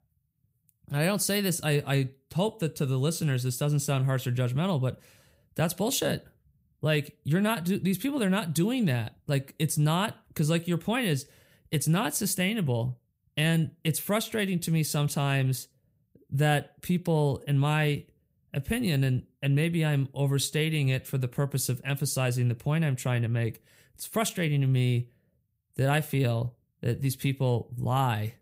And I don't say this, I, I hope that to the listeners, this doesn't sound harsh or judgmental, but that's bullshit. Like, you're not, do, these people, they're not doing that. Like, it's not, because like your point is, it's not sustainable. And it's frustrating to me sometimes that people in my opinion, and, and maybe I'm overstating it for the purpose of emphasizing the point I'm trying to make, it's frustrating to me that I feel that these people lie